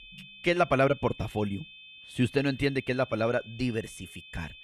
qué es la palabra portafolio, si usted no entiende qué es la palabra diversificar.